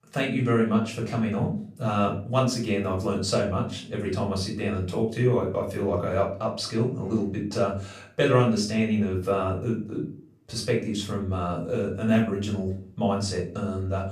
thank you very much for coming on. Uh, once again, I've learnt so much every time I sit down and talk to you. I, I feel like I up, upskill and a little bit, uh, better understanding of. Uh, uh, perspectives from uh, uh, an aboriginal mindset and uh,